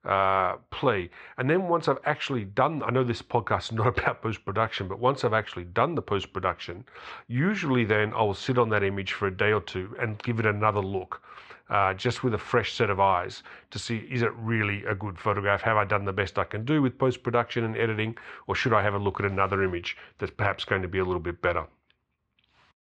uh play and then once i've actually done i know this podcast is not about post-production but once i've actually done the post-production usually then i will sit on that image for a day or two and give it another look uh, just with a fresh set of eyes to see is it really a good photograph have i done the best i can do with post-production and editing or should i have a look at another image that's perhaps going to be a little bit better